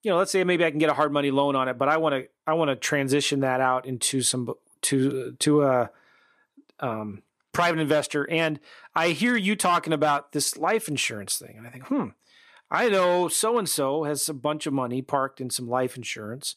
you know, let's say maybe I can get a hard money loan on it. But I want to I want to transition that out into some to to a um, private investor. And I hear you talking about this life insurance thing, and I think hmm, I know so and so has a bunch of money parked in some life insurance,